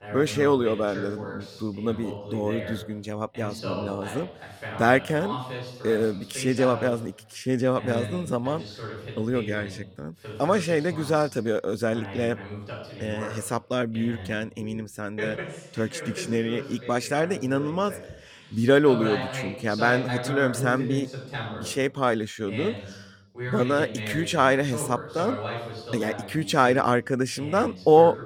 böyle şey oluyor bende. Bu dur buna bir doğru düzgün cevap yazmam lazım derken e, bir kişiye cevap yazdın iki kişiye cevap yazdın zaman alıyor gerçekten ama şey de güzel tabii özellikle e, hesaplar büyürken eminim sen de Turkish dikisleri ilk başlarda inanılmaz viral oluyordu çünkü ya yani ben hatırlıyorum sen bir bir şey paylaşıyordun bana 2-3 ayrı hesaptan, yani 2-3 ayrı arkadaşımdan o